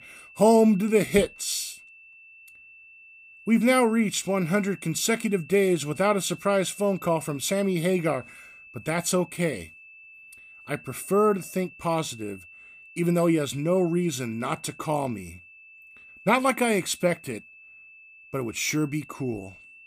home to the hits. We've now reached 100 consecutive days without a surprise phone call from Sammy Hagar, but that's okay. I prefer to think positive, even though he has no reason not to call me. Not like I expect it, but it would sure be cool